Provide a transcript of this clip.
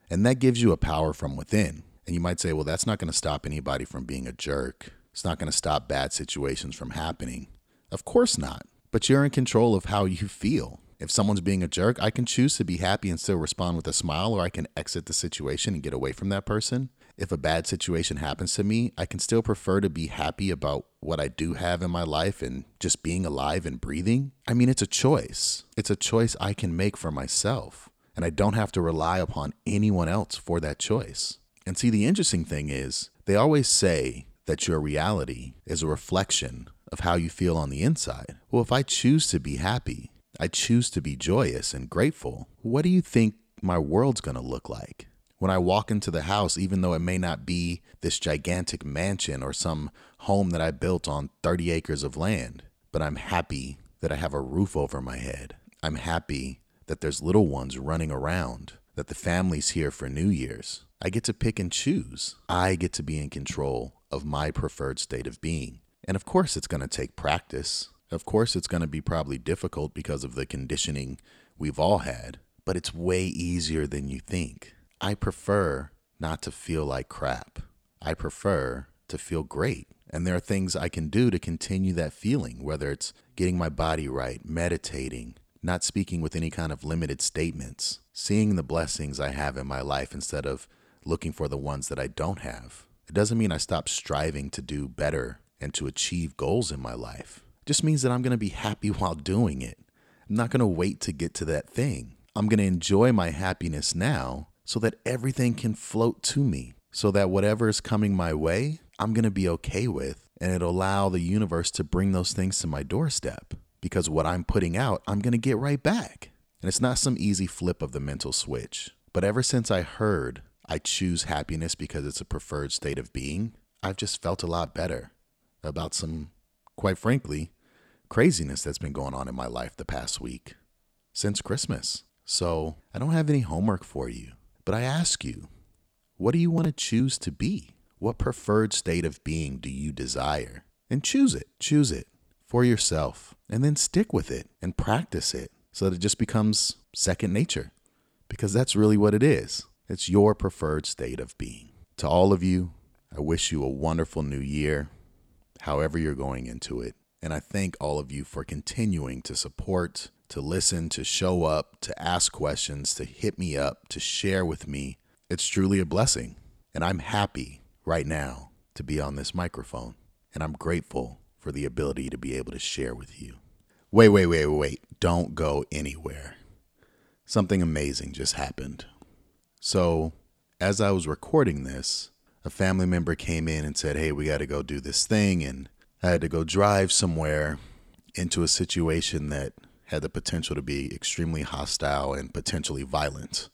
And that gives you a power from within. And you might say, well, that's not going to stop anybody from being a jerk. It's not going to stop bad situations from happening. Of course not. But you're in control of how you feel. If someone's being a jerk, I can choose to be happy and still respond with a smile, or I can exit the situation and get away from that person. If a bad situation happens to me, I can still prefer to be happy about what I do have in my life and just being alive and breathing. I mean, it's a choice. It's a choice I can make for myself, and I don't have to rely upon anyone else for that choice. And see, the interesting thing is, they always say that your reality is a reflection of how you feel on the inside. Well, if I choose to be happy, I choose to be joyous and grateful, what do you think my world's gonna look like? When I walk into the house, even though it may not be this gigantic mansion or some home that I built on 30 acres of land, but I'm happy that I have a roof over my head. I'm happy that there's little ones running around, that the family's here for New Year's. I get to pick and choose. I get to be in control of my preferred state of being. And of course, it's going to take practice. Of course, it's going to be probably difficult because of the conditioning we've all had, but it's way easier than you think. I prefer not to feel like crap. I prefer to feel great. And there are things I can do to continue that feeling, whether it's getting my body right, meditating, not speaking with any kind of limited statements, seeing the blessings I have in my life instead of looking for the ones that I don't have. It doesn't mean I stop striving to do better and to achieve goals in my life. It just means that I'm gonna be happy while doing it. I'm not gonna wait to get to that thing. I'm gonna enjoy my happiness now. So that everything can float to me, so that whatever is coming my way, I'm gonna be okay with. And it'll allow the universe to bring those things to my doorstep. Because what I'm putting out, I'm gonna get right back. And it's not some easy flip of the mental switch. But ever since I heard I choose happiness because it's a preferred state of being, I've just felt a lot better about some, quite frankly, craziness that's been going on in my life the past week since Christmas. So I don't have any homework for you. But I ask you, what do you want to choose to be? What preferred state of being do you desire? And choose it, choose it for yourself, and then stick with it and practice it so that it just becomes second nature, because that's really what it is. It's your preferred state of being. To all of you, I wish you a wonderful new year, however you're going into it. And I thank all of you for continuing to support. To listen, to show up, to ask questions, to hit me up, to share with me. It's truly a blessing. And I'm happy right now to be on this microphone. And I'm grateful for the ability to be able to share with you. Wait, wait, wait, wait, wait. Don't go anywhere. Something amazing just happened. So as I was recording this, a family member came in and said, Hey, we got to go do this thing. And I had to go drive somewhere into a situation that had the potential to be extremely hostile and potentially violent.